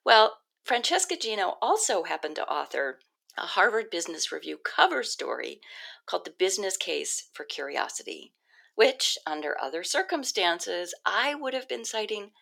Well, Francesca Gino also happened to author a Harvard Business Review cover story called The Business Case for Curiosity, which, under other circumstances, I would have been citing